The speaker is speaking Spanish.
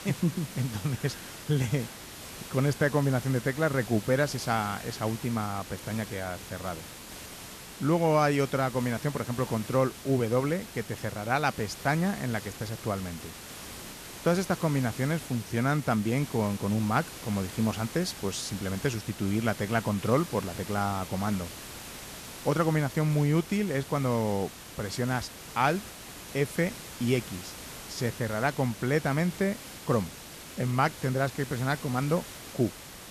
Entonces, le, con esta combinación de teclas recuperas esa, esa última pestaña que has cerrado. Luego hay otra combinación, por ejemplo control W, que te cerrará la pestaña en la que estés actualmente. Todas estas combinaciones funcionan también con, con un Mac, como dijimos antes, pues simplemente sustituir la tecla Control por la tecla Comando. Otra combinación muy útil es cuando presionas Alt, F y X. Se cerrará completamente Chrome. En Mac tendrás que presionar Comando Q.